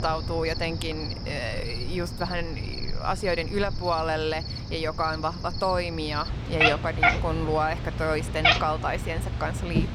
jotenkin just vähän asioiden yläpuolelle ja joka on vahva toimija ja joka niin kuin luo ehkä toisten kaltaisiensa kanssa